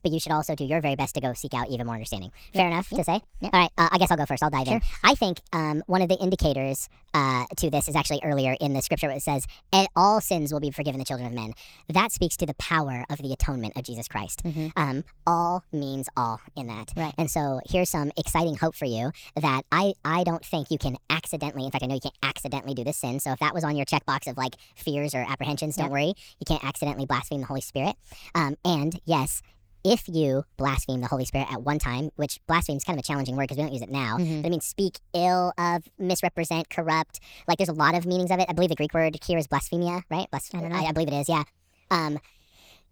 but you should also do your very best to go seek out even more understanding yeah. fair enough yeah. to say Yeah. all right uh, i guess yeah. i'll go first i'll dive sure. in i think um, one of the indicators uh, to this is actually earlier in the scripture where it says and all sins will be forgiven the children of men. That speaks to the power of the atonement of Jesus Christ. Mm-hmm. Um, all means all in that. right. And so here's some exciting hope for you that I I don't think you can accidentally, in fact, I know you can't accidentally do this sin. So if that was on your checkbox of like fears or apprehensions, don't yep. worry. you can't accidentally blaspheme the Holy Spirit. Um, and yes, if you blaspheme the Holy Spirit at one time, which blaspheme is kind of a challenging word because we don't use it now, mm-hmm. but it means speak ill of, misrepresent, corrupt. Like there's a lot of meanings of it. I believe the Greek word here is blasphemia, right? Blas- I don't know. I, I believe it is. Yeah. Um,